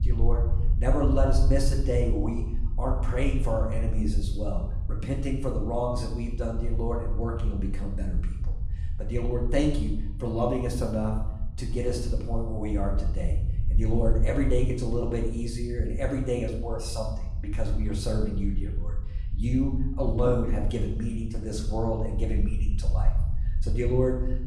dear Lord. Never let us miss a day where we aren't praying for our enemies as well. Repenting for the wrongs that we've done, dear Lord, and working on become better people. But dear Lord, thank you for loving us enough to get us to the point where we are today. And dear Lord, every day gets a little bit easier and every day is worth something because we are serving you, dear Lord. You alone have given meaning to this world and giving meaning to life. So dear Lord,